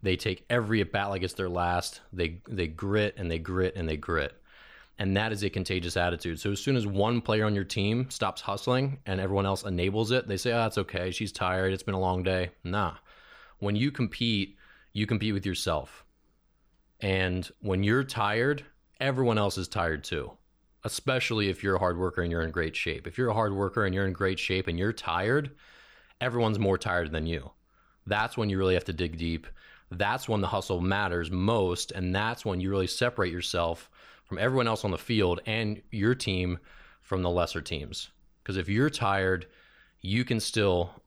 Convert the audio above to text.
They take every bat like it's their last, they they grit and they grit and they grit. And that is a contagious attitude. So as soon as one player on your team stops hustling and everyone else enables it, they say, Oh, that's okay, she's tired, it's been a long day. Nah. When you compete, you compete with yourself. And when you're tired, everyone else is tired too. Especially if you're a hard worker and you're in great shape. If you're a hard worker and you're in great shape and you're tired, everyone's more tired than you. That's when you really have to dig deep. That's when the hustle matters most. And that's when you really separate yourself from everyone else on the field and your team from the lesser teams. Because if you're tired, you can still